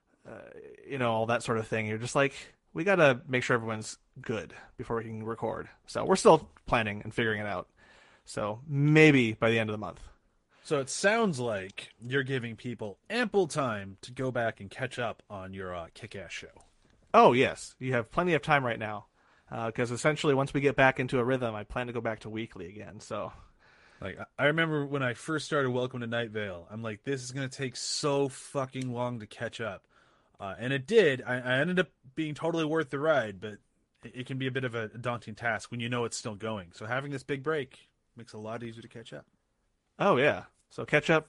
uh, you know all that sort of thing you're just like we gotta make sure everyone's good before we can record so we're still planning and figuring it out so maybe by the end of the month so it sounds like you're giving people ample time to go back and catch up on your uh, kick-ass show oh yes you have plenty of time right now because uh, essentially once we get back into a rhythm i plan to go back to weekly again so like i remember when i first started welcome to night Vale, i'm like this is gonna take so fucking long to catch up uh, and it did. I, I ended up being totally worth the ride, but it, it can be a bit of a daunting task when you know it's still going. So having this big break makes it a lot easier to catch up. Oh yeah. So catch up.